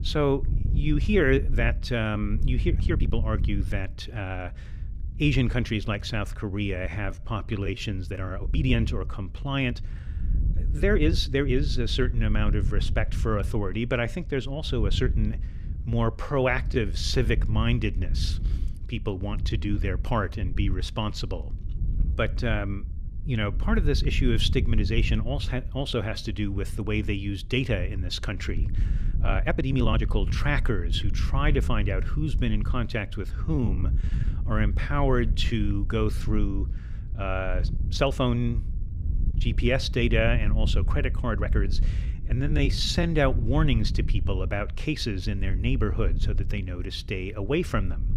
So you hear that um, you hear, hear people argue that uh, Asian countries like South Korea have populations that are obedient or compliant. There is, there is a certain amount of respect for authority, but I think there's also a certain more proactive civic mindedness people want to do their part and be responsible. but, um, you know, part of this issue of stigmatization also has to do with the way they use data in this country. Uh, epidemiological trackers who try to find out who's been in contact with whom are empowered to go through uh, cell phone gps data and also credit card records. and then they send out warnings to people about cases in their neighborhood so that they know to stay away from them.